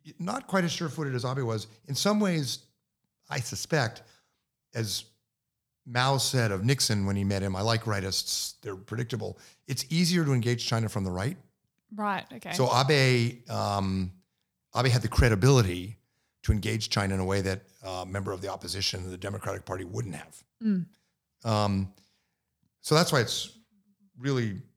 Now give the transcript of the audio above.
yeah. y- y- not quite as sure-footed as Abe was. In some ways, I suspect, as Mao said of Nixon when he met him, "I like rightists; they're predictable." It's easier to engage China from the right. Right. Okay. So Abe, um, Abe had the credibility to engage China in a way that a member of the opposition, the Democratic Party, wouldn't have. Mm. Um, so that's why it's really